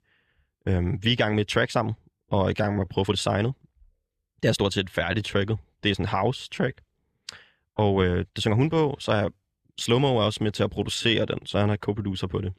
Øh, vi er i gang med et track sammen og er i gang med at prøve at få det designet. Det er stort set et færdigt tracket. Det er sådan en house track. Og øh, det synger hun på, så er jeg Slowmo er også med til at producere den, så han har co-producer på det.